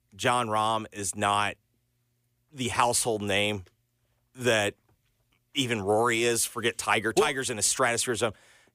John Rom is not the household name that even Rory is. Forget Tiger. Tiger's in a stratosphere zone.